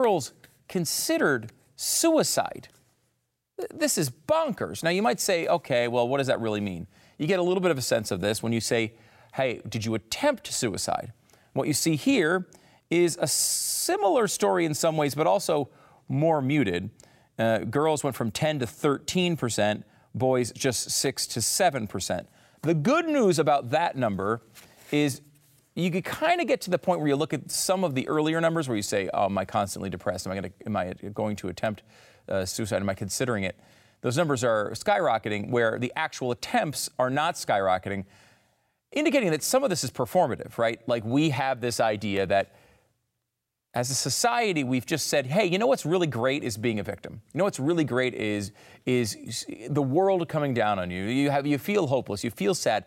considered suicide. This is bonkers. Now, you might say, okay, well, what does that really mean? You get a little bit of a sense of this when you say, hey, did you attempt suicide? What you see here is a similar story in some ways, but also more muted. Uh, girls went from 10 to 13%, boys just 6 to 7%. The good news about that number is. You could kind of get to the point where you look at some of the earlier numbers, where you say, Oh, "Am I constantly depressed? Am I, gonna, am I going to attempt uh, suicide? Am I considering it?" Those numbers are skyrocketing, where the actual attempts are not skyrocketing, indicating that some of this is performative, right? Like we have this idea that, as a society, we've just said, "Hey, you know what's really great is being a victim. You know what's really great is is the world coming down on you. You have you feel hopeless. You feel sad.